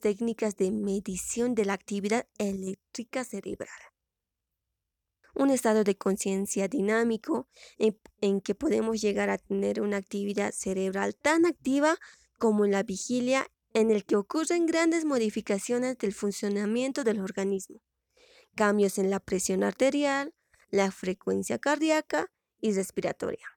técnicas de medición de la actividad eléctrica cerebral. Un estado de conciencia dinámico en, en que podemos llegar a tener una actividad cerebral tan activa como en la vigilia en el que ocurren grandes modificaciones del funcionamiento del organismo, cambios en la presión arterial, la frecuencia cardíaca y respiratoria,